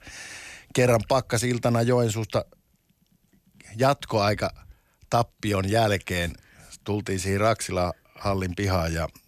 kerran pakkasiltana iltana Joensuusta jatkoaika tappion jälkeen tultiin siihen Raksila hallin pihaan ja